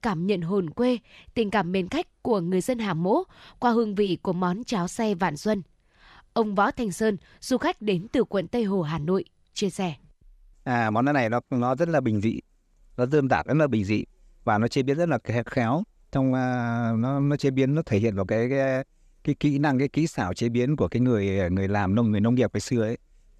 cảm nhận hồn quê, tình cảm mến khách của người dân Hà Mỗ qua hương vị của món cháo xe vạn xuân. Ông Võ Thành Sơn, du khách đến từ quận Tây Hồ, Hà Nội, chia sẻ. À, món này nó nó rất là bình dị, nó dơm dạ rất là bình dị và nó chế biến rất là khéo trong nó nó chế biến nó thể hiện vào cái, cái kỹ năng cái kỹ xảo chế biến của cái người người làm nông người nông nghiệp ngày xưa ấy